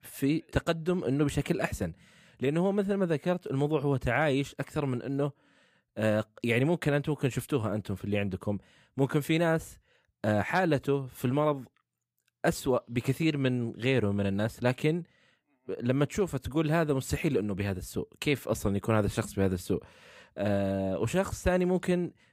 في تقدم انه بشكل احسن لانه هو مثل ما ذكرت الموضوع هو تعايش اكثر من انه يعني ممكن انتم ممكن شفتوها انتم في اللي عندكم ممكن في ناس حالته في المرض أسوأ بكثير من غيره من الناس لكن لما تشوفه تقول هذا مستحيل انه بهذا السوء كيف اصلا يكون هذا الشخص بهذا السوء آه وشخص ثاني ممكن